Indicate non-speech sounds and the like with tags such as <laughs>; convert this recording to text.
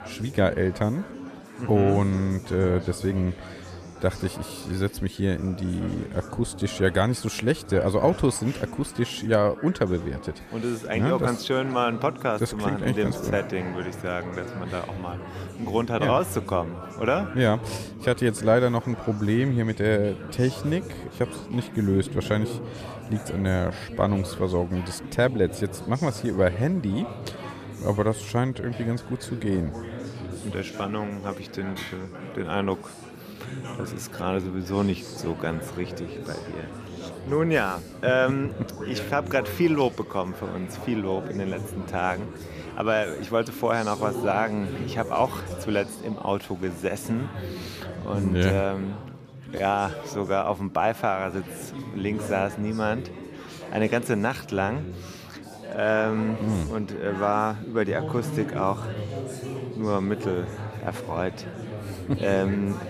Schwiegereltern. Mhm. Und äh, deswegen dachte ich ich setze mich hier in die akustisch ja gar nicht so schlechte also Autos sind akustisch ja unterbewertet und es ist eigentlich ja, auch das, ganz schön mal einen Podcast das zu machen in dem Setting gut. würde ich sagen dass man da auch mal einen Grund hat ja. rauszukommen oder ja ich hatte jetzt leider noch ein Problem hier mit der Technik ich ja. habe es nicht gelöst wahrscheinlich liegt es an der Spannungsversorgung des Tablets jetzt machen wir es hier über Handy aber das scheint irgendwie ganz gut zu gehen was mit der Spannung habe ich den den Eindruck das ist gerade sowieso nicht so ganz richtig bei dir. Nun ja, ähm, <laughs> ich habe gerade viel Lob bekommen für uns, viel Lob in den letzten Tagen. Aber ich wollte vorher noch was sagen. Ich habe auch zuletzt im Auto gesessen und nee. ähm, ja, sogar auf dem Beifahrersitz links saß niemand. Eine ganze Nacht lang. Ähm, mhm. Und war über die Akustik auch nur mittel erfreut. <laughs> ähm,